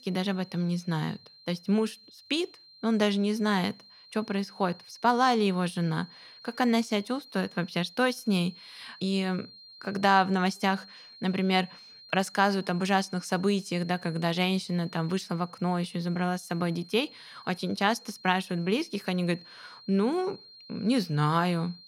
даже об этом не знают. То есть муж спит, но он даже не знает, что происходит. Спала ли его жена? Как она себя чувствует вообще? Что с ней? И когда в новостях, например, рассказывают об ужасных событиях, да, когда женщина там вышла в окно, еще забрала с собой детей, очень часто спрашивают близких, они говорят, ну, не знаю.